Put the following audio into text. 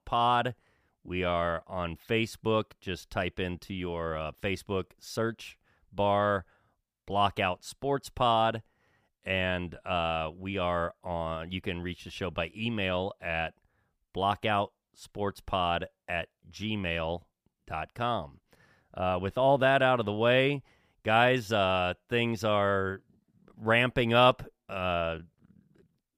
We are on Facebook. Just type into your uh, Facebook search. Bar, Blockout Sports Pod. And uh, we are on, you can reach the show by email at blockoutsportspod at gmail.com. Uh, with all that out of the way, guys, uh, things are ramping up. Uh,